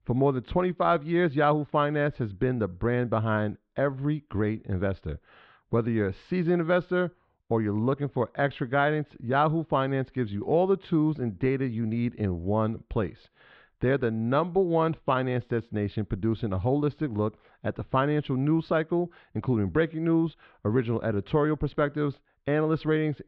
For more than 25 years, Yahoo Finance has been the brand behind every great investor. Whether you're a seasoned investor or you're looking for extra guidance, Yahoo Finance gives you all the tools and data you need in one place. They're the number one finance destination producing a holistic look at the financial news cycle, including breaking news, original editorial perspectives, analyst ratings,